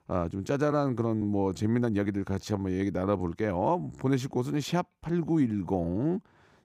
아좀 짜잘한 그런 뭐 재미난 이야기들 같이 한번 얘기 나눠 볼게요. 보내실 곳은 샵8910